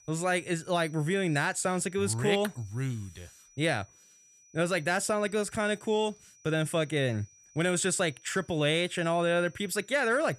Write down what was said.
It was like, is like revealing that sounds like it was Rick cool. Rick Rude. Yeah. It was like, that sounded like it was kind of cool. But then fucking, when it was just like Triple H and all the other peeps, like, yeah, they were